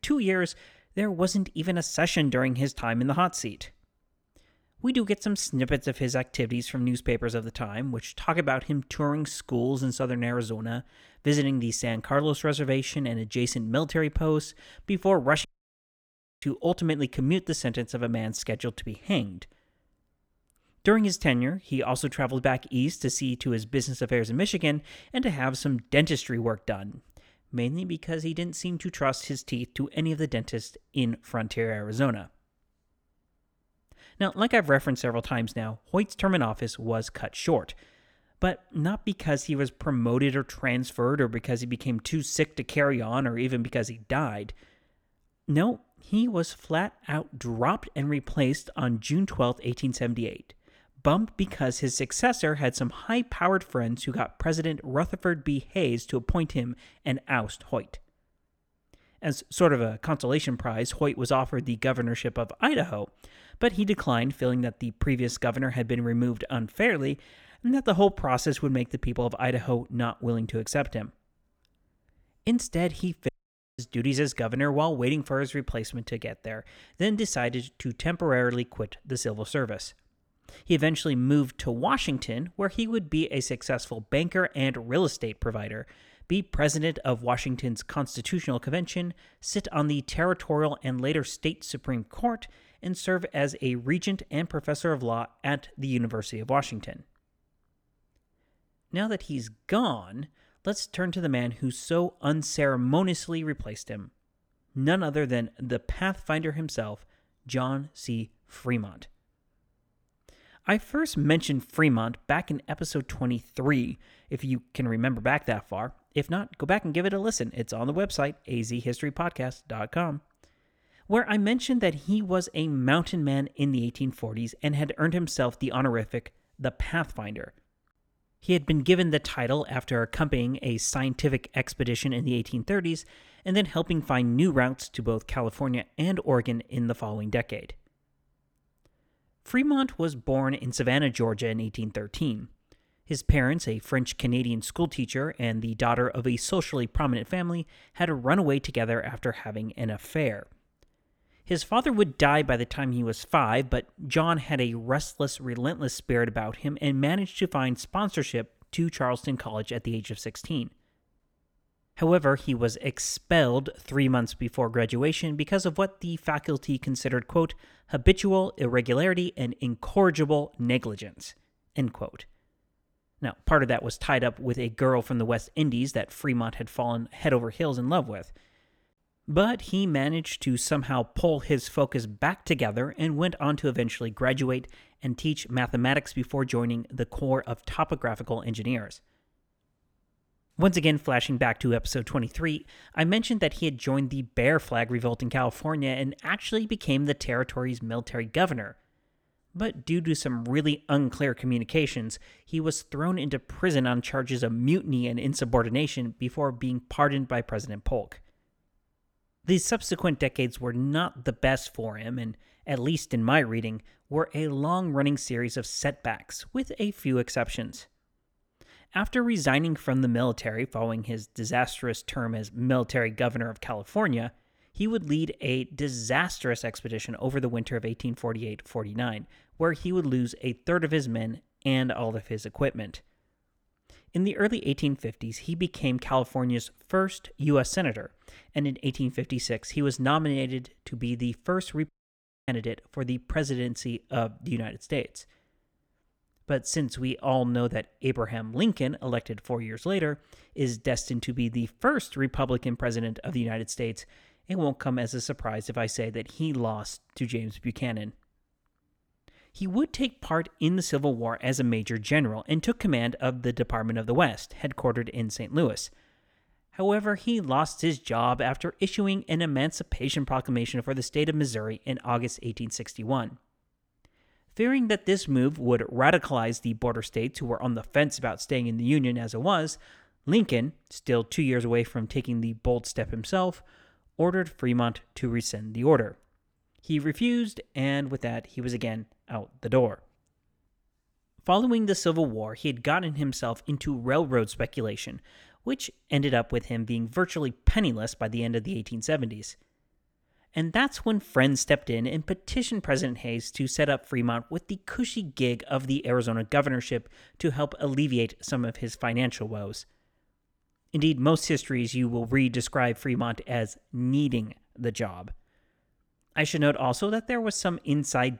two years, there wasn't even a session during his time in the hot seat. We do get some snippets of his activities from newspapers of the time, which talk about him touring schools in southern Arizona, visiting the San Carlos reservation and adjacent military posts, before rushing to ultimately commute the sentence of a man scheduled to be hanged. During his tenure, he also traveled back east to see to his business affairs in Michigan and to have some dentistry work done, mainly because he didn't seem to trust his teeth to any of the dentists in Frontier, Arizona. Now, like I've referenced several times now, Hoyt's term in office was cut short. But not because he was promoted or transferred or because he became too sick to carry on or even because he died. No, he was flat out dropped and replaced on June 12, 1878. Bumped because his successor had some high powered friends who got President Rutherford B. Hayes to appoint him and oust Hoyt. As sort of a consolation prize, Hoyt was offered the governorship of Idaho, but he declined, feeling that the previous governor had been removed unfairly and that the whole process would make the people of Idaho not willing to accept him. Instead, he finished his duties as governor while waiting for his replacement to get there, then decided to temporarily quit the civil service. He eventually moved to Washington, where he would be a successful banker and real estate provider. Be president of Washington's Constitutional Convention, sit on the territorial and later state Supreme Court, and serve as a regent and professor of law at the University of Washington. Now that he's gone, let's turn to the man who so unceremoniously replaced him none other than the Pathfinder himself, John C. Fremont. I first mentioned Fremont back in episode 23, if you can remember back that far. If not, go back and give it a listen. It's on the website, azhistorypodcast.com, where I mentioned that he was a mountain man in the 1840s and had earned himself the honorific, the Pathfinder. He had been given the title after accompanying a scientific expedition in the 1830s and then helping find new routes to both California and Oregon in the following decade. Fremont was born in Savannah, Georgia, in 1813 his parents a french canadian schoolteacher and the daughter of a socially prominent family had run away together after having an affair his father would die by the time he was five but john had a restless relentless spirit about him and managed to find sponsorship to charleston college at the age of sixteen. however he was expelled three months before graduation because of what the faculty considered quote habitual irregularity and incorrigible negligence end quote now part of that was tied up with a girl from the west indies that fremont had fallen head over heels in love with but he managed to somehow pull his focus back together and went on to eventually graduate and teach mathematics before joining the corps of topographical engineers once again flashing back to episode 23 i mentioned that he had joined the bear flag revolt in california and actually became the territory's military governor but due to some really unclear communications he was thrown into prison on charges of mutiny and insubordination before being pardoned by president polk these subsequent decades were not the best for him and at least in my reading were a long running series of setbacks with a few exceptions after resigning from the military following his disastrous term as military governor of california he would lead a disastrous expedition over the winter of 1848 49, where he would lose a third of his men and all of his equipment. In the early 1850s, he became California's first U.S. Senator, and in 1856, he was nominated to be the first Republican candidate for the presidency of the United States. But since we all know that Abraham Lincoln, elected four years later, is destined to be the first Republican president of the United States, it won't come as a surprise if I say that he lost to James Buchanan. He would take part in the Civil War as a major general and took command of the Department of the West, headquartered in St. Louis. However, he lost his job after issuing an Emancipation Proclamation for the state of Missouri in August 1861. Fearing that this move would radicalize the border states who were on the fence about staying in the Union as it was, Lincoln, still two years away from taking the bold step himself, Ordered Fremont to rescind the order. He refused, and with that, he was again out the door. Following the Civil War, he had gotten himself into railroad speculation, which ended up with him being virtually penniless by the end of the 1870s. And that's when friends stepped in and petitioned President Hayes to set up Fremont with the cushy gig of the Arizona governorship to help alleviate some of his financial woes. Indeed, most histories you will read describe Fremont as needing the job. I should note also that there was some inside